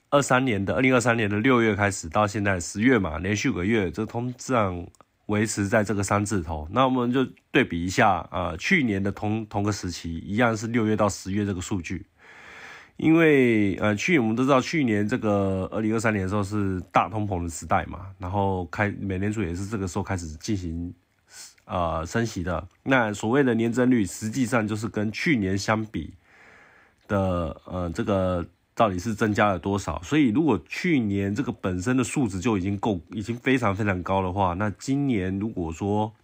二三年的二零二三年的六月开始，到现在十月嘛，连续五个月，这通胀维持在这个三字头。那我们就对比一下，呃，去年的同同个时期，一样是六月到十月这个数据。因为，呃，去我们都知道，去年这个二零二三年的时候是大通膨的时代嘛，然后开美联储也是这个时候开始进行呃升息的。那所谓的年增率，实际上就是跟去年相比。的呃、嗯，这个到底是增加了多少？所以如果去年这个本身的数值就已经够，已经非常非常高的话，那今年如果说